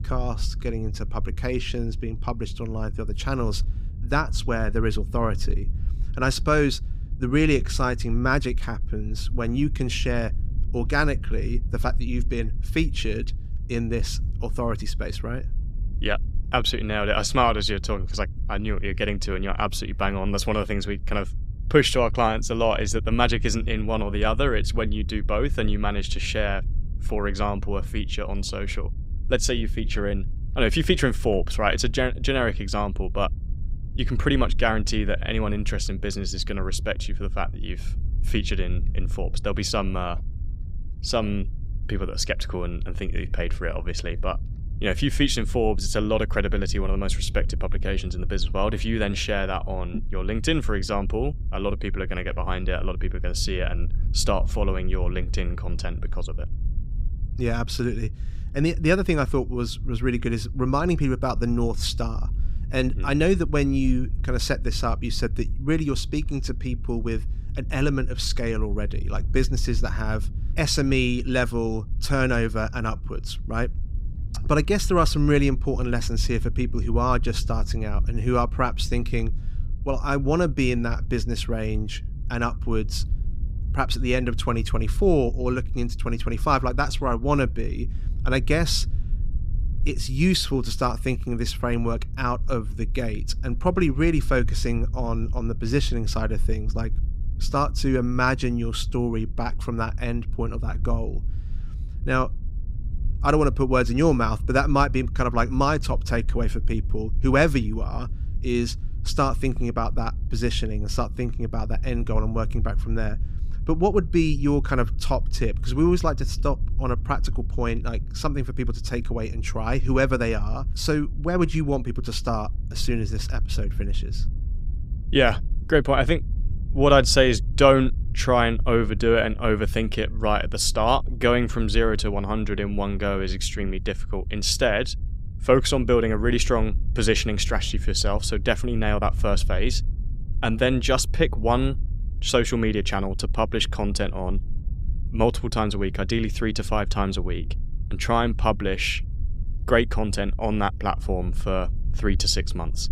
getting into publications, being published online through other channels, that's where there is authority. and i suppose the really exciting magic happens when you can share organically the fact that you've been featured in this authority space, right? yeah, absolutely nailed it. i smiled as you were talking because i, I knew what you were getting to and you're absolutely bang on. that's one of the things we kind of push to our clients a lot is that the magic isn't in one or the other. it's when you do both and you manage to share for example a feature on social let's say you feature in I don't know if you feature in Forbes right it's a ge- generic example but you can pretty much guarantee that anyone interested in business is going to respect you for the fact that you've featured in in Forbes there'll be some uh, some people that are skeptical and, and think that you've paid for it obviously but you know if you feature in Forbes it's a lot of credibility one of the most respected publications in the business world if you then share that on your LinkedIn for example a lot of people are going to get behind it a lot of people are going to see it and start following your LinkedIn content because of it. Yeah, absolutely. And the the other thing I thought was was really good is reminding people about the north star. And mm-hmm. I know that when you kind of set this up you said that really you're speaking to people with an element of scale already, like businesses that have SME level turnover and upwards, right? But I guess there are some really important lessons here for people who are just starting out and who are perhaps thinking, well, I want to be in that business range and upwards. Perhaps at the end of 2024 or looking into 2025, like that's where I want to be. And I guess it's useful to start thinking of this framework out of the gate and probably really focusing on, on the positioning side of things. Like start to imagine your story back from that end point of that goal. Now, I don't want to put words in your mouth, but that might be kind of like my top takeaway for people, whoever you are, is start thinking about that positioning and start thinking about that end goal and working back from there. But what would be your kind of top tip? Because we always like to stop on a practical point, like something for people to take away and try, whoever they are. So, where would you want people to start as soon as this episode finishes? Yeah, great point. I think what I'd say is don't try and overdo it and overthink it right at the start. Going from zero to 100 in one go is extremely difficult. Instead, focus on building a really strong positioning strategy for yourself. So, definitely nail that first phase and then just pick one. Social media channel to publish content on multiple times a week, ideally three to five times a week, and try and publish great content on that platform for three to six months.